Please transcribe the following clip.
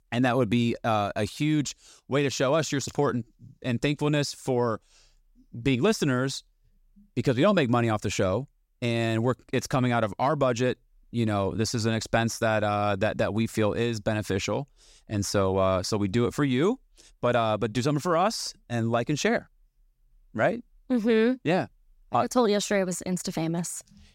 and that would be uh, a huge way to show us your support and thankfulness for being listeners because we don't make money off the show and we're it's coming out of our budget you know this is an expense that uh that that we feel is beneficial and so uh so we do it for you but uh but do something for us and like and share right mm-hmm. yeah I was told you yesterday I was Insta famous.